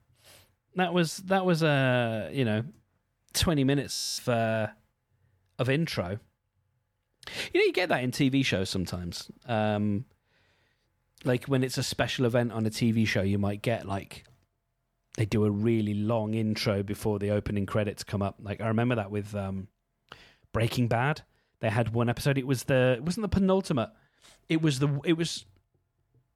that was that was uh you know 20 minutes of intro you know you get that in tv shows sometimes um like when it's a special event on a tv show you might get like they do a really long intro before the opening credits come up like i remember that with um breaking bad they had one episode it was the it wasn't the penultimate it was the it was